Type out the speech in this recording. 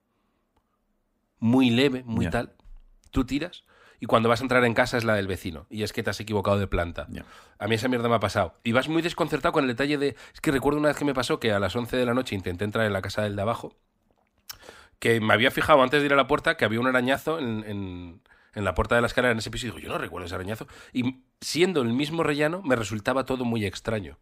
muy leve, muy ya. tal. Tú tiras. Y cuando vas a entrar en casa es la del vecino. Y es que te has equivocado de planta. Yeah. A mí esa mierda me ha pasado. Y vas muy desconcertado con el detalle de. Es que recuerdo una vez que me pasó que a las 11 de la noche intenté entrar en la casa del de abajo. Que me había fijado antes de ir a la puerta que había un arañazo en, en, en la puerta de la escalera en ese piso. Y digo, yo no recuerdo ese arañazo. Y siendo el mismo rellano, me resultaba todo muy extraño.